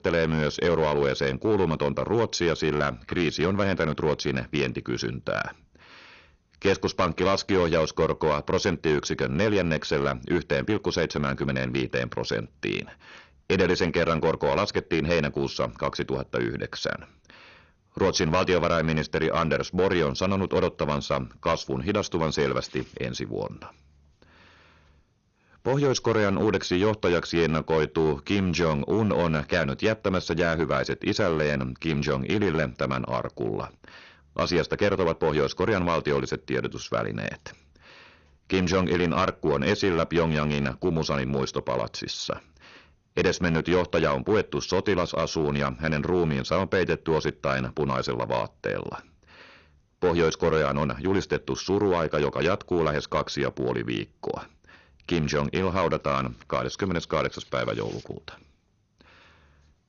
myös euroalueeseen kuulumatonta Ruotsia, sillä kriisi on vähentänyt Ruotsin vientikysyntää. Keskuspankki laski ohjauskorkoa prosenttiyksikön neljänneksellä 1,75 prosenttiin. Edellisen kerran korkoa laskettiin heinäkuussa 2009. Ruotsin valtiovarainministeri Anders Borg on sanonut odottavansa kasvun hidastuvan selvästi ensi vuonna. Pohjois-Korean uudeksi johtajaksi ennakoitu Kim Jong-un on käynyt jättämässä jäähyväiset isälleen Kim Jong-ilille tämän arkulla. Asiasta kertovat Pohjois-Korean valtiolliset tiedotusvälineet. Kim Jong-ilin arkku on esillä Pyongyangin Kumusanin muistopalatsissa. Edesmennyt johtaja on puettu sotilasasuun ja hänen ruumiinsa on peitetty osittain punaisella vaatteella. Pohjois-Koreaan on julistettu suruaika, joka jatkuu lähes kaksi ja puoli viikkoa. Kim Jong-il haudataan 28. päivä joulukuuta.